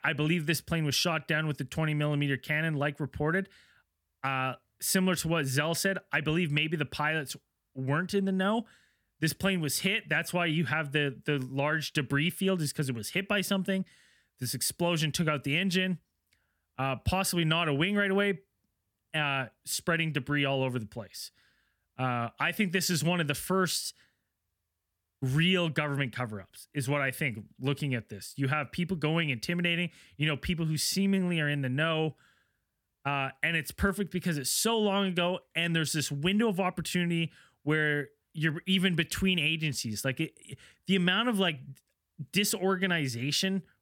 I believe this plane was shot down with the 20 millimeter cannon like reported uh, similar to what zell said i believe maybe the pilots weren't in the know this plane was hit that's why you have the the large debris field is because it was hit by something this explosion took out the engine uh, possibly not a wing right away uh, spreading debris all over the place uh, i think this is one of the first real government cover-ups is what i think looking at this you have people going intimidating you know people who seemingly are in the know uh and it's perfect because it's so long ago and there's this window of opportunity where you're even between agencies like it, the amount of like disorganization